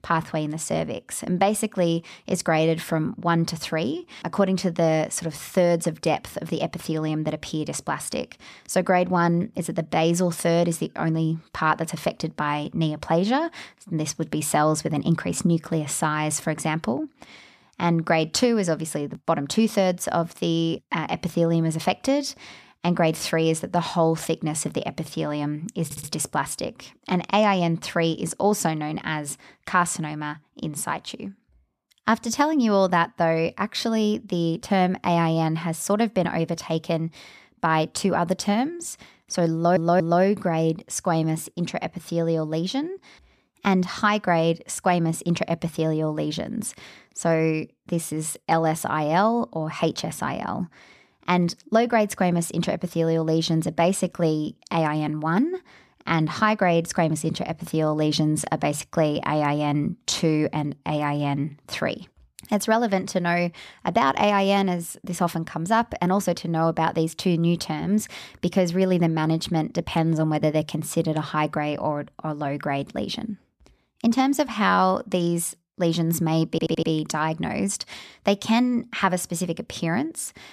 pathway in the cervix, and basically is graded from one to three according to the sort of thirds of depth of the epithelium that appear dysplastic. So, grade one is that the basal third is the only part that's affected by neoplasia, and this would be cells with an increased nuclear size, for example. And grade two is obviously the bottom two-thirds of the uh, epithelium is affected. And grade three is that the whole thickness of the epithelium is dysplastic. And AIN3 is also known as carcinoma in situ. After telling you all that though, actually the term AIN has sort of been overtaken by two other terms. So low-grade squamous intraepithelial lesion and high-grade squamous intraepithelial lesions. So this is LSIL or HSIL. And low grade squamous intraepithelial lesions are basically AIN1, and high grade squamous intraepithelial lesions are basically AIN two and AIN three. It's relevant to know about AIN as this often comes up, and also to know about these two new terms because really the management depends on whether they're considered a high grade or low grade lesion. In terms of how these Lesions may be diagnosed. They can have a specific appearance.